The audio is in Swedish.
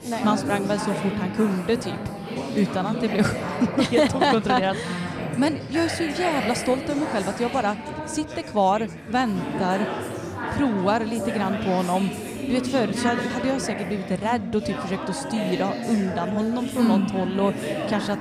Men han sprang väl så fort han kunde typ utan att det blev sken och helt okontrollerat Men jag är så jävla stolt över mig själv att jag bara sitter kvar, väntar, provar lite grann på honom. Du vet förut så hade jag säkert blivit rädd och typ försökt att styra undan honom från mm. något håll. Och kanske